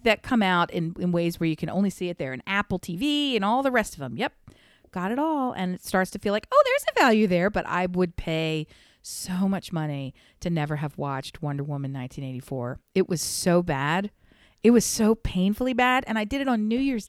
that come out in, in ways where you can only see it there and Apple TV and all the rest of them. Yep. Got it all. And it starts to feel like, oh, there's a value there, but I would pay so much money to never have watched Wonder Woman nineteen eighty four. It was so bad. It was so painfully bad. And I did it on New Year's